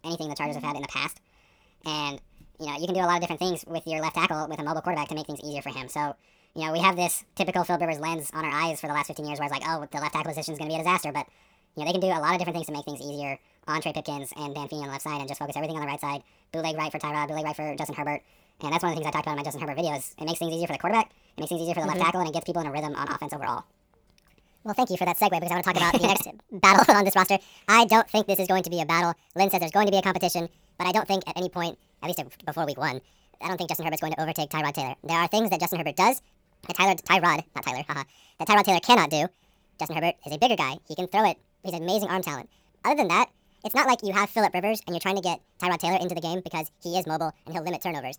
anything the Chargers have had in the past. And you know, you can do a lot of different things with your left tackle with a mobile quarterback to make things easier for him. So, you know, we have this typical Phil Rivers lens on our eyes for the last 15 years where it's like, oh, the left tackle position is going to be a disaster. But, you know, they can do a lot of different things to make things easier on Trey Pipkins and Dan Feeney on the left side and just focus everything on the right side. Bootleg right for Tyrod, bootleg right for Justin Herbert and that's one of the things i talked about in my justin herbert video is it makes things easier for the quarterback it makes things easier for the mm-hmm. left tackle and it gets people in a rhythm on offense overall well thank you for that segue because i want to talk about the next battle on this roster i don't think this is going to be a battle lynn says there's going to be a competition but i don't think at any point at least before week one i don't think justin herbert's going to overtake tyrod taylor there are things that justin herbert does a Tyler Tyrod, not Tyler, haha, that Tyrod Taylor cannot do, Justin Herbert is a bigger guy. He can throw it. He's an amazing arm talent. Other than that, it's not like you have Philip Rivers and you're trying to get Tyrod Taylor into the game because he is mobile and he'll limit turnovers.